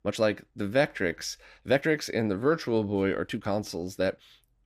much like the Vectrix, Vectrix and the Virtual Boy are two consoles that.